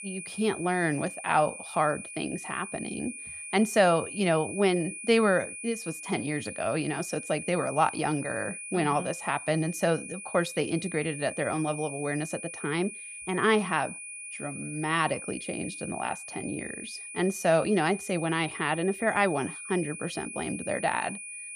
you can't learn without hard things happening. And so, you know, when they were this was 10 years ago, you know, so it's like they were a lot younger when mm-hmm. all this happened and so of course they integrated it at their own level of awareness at the time and I have Dramatically changed in the last 10 years. And so, you know, I'd say when I had an affair, I 100% blamed their dad.